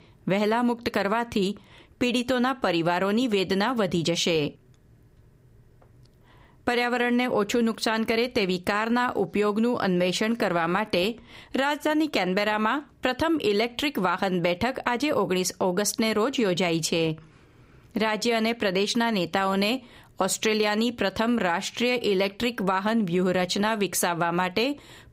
વહેલા મુક્ત કરવાથી પીડિતોના પરિવારોની વેદના વધી જશે પર્યાવરણને ઓછું નુકસાન કરે તેવી કારના ઉપયોગનું અન્વેષણ કરવા માટે રાજધાની કેનબેરામાં પ્રથમ ઇલેક્ટ્રીક વાહન બેઠક આજે ઓગણીસ ઓગસ્ટને રોજ યોજાઇ છે રાજ્ય અને પ્રદેશના નેતાઓને ઓસ્ટ્રેલિયાની પ્રથમ રાષ્ટ્રીય ઇલેક્ટ્રીક વાહન વ્યૂહરચના વિકસાવવા માટે